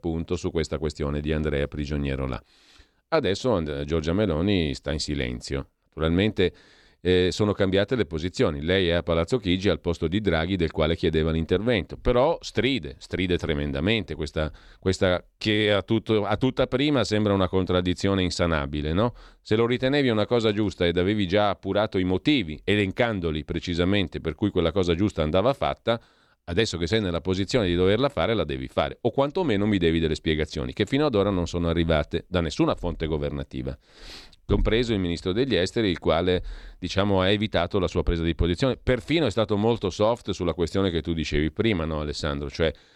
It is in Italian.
su questa questione di Andrea prigioniero là. Adesso And- Giorgia Meloni sta in silenzio. Naturalmente eh, sono cambiate le posizioni, lei è a Palazzo Chigi al posto di Draghi del quale chiedeva l'intervento, però stride, stride tremendamente, questa, questa che a, tutto, a tutta prima sembra una contraddizione insanabile, no? se lo ritenevi una cosa giusta ed avevi già appurato i motivi, elencandoli precisamente per cui quella cosa giusta andava fatta, adesso che sei nella posizione di doverla fare la devi fare, o quantomeno mi devi delle spiegazioni, che fino ad ora non sono arrivate da nessuna fonte governativa. Compreso il ministro degli esteri, il quale diciamo ha evitato la sua presa di posizione. Perfino è stato molto soft sulla questione che tu dicevi prima, no Alessandro, cioè